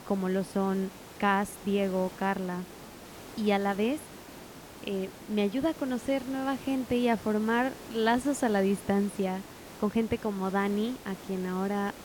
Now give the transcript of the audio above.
como lo son Cas, Diego, Carla, y a la vez eh, me ayuda a conocer nueva gente y a formar lazos a la distancia con gente como Dani, a quien ahora